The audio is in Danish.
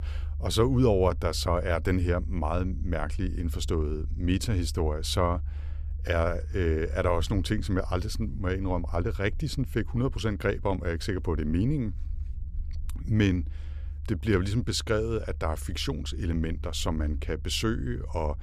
Og så udover, at der så er den her meget mærkelig indforstået metahistorie, så er, øh, er der også nogle ting, som jeg aldrig sådan, med indrømme, aldrig rigtig sådan fik 100% greb om, og jeg er ikke sikker på, at det er meningen. Men det bliver jo ligesom beskrevet, at der er fiktionselementer, som man kan besøge, og